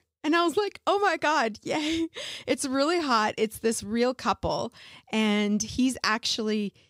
and i was like oh my god yay it's really hot it's this real couple and he's actually